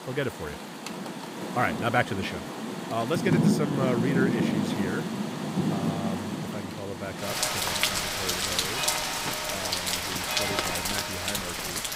they'll get it for you. All right, now back to the show. Uh, let's get into some uh, reader issues here. Um, if I can call it back up, because I'm unprepared as always, um, being flooded by Matthew Highmore tweets.